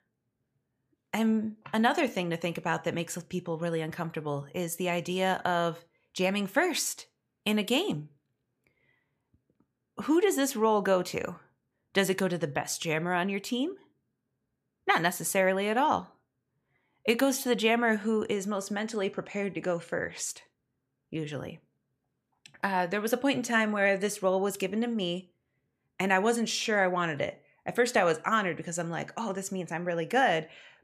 And another thing to think about that makes people really uncomfortable is the idea of jamming first in a game. Who does this role go to? Does it go to the best jammer on your team? Not necessarily at all. It goes to the jammer who is most mentally prepared to go first. Usually, uh, there was a point in time where this role was given to me and I wasn't sure I wanted it. At first, I was honored because I'm like, oh, this means I'm really good.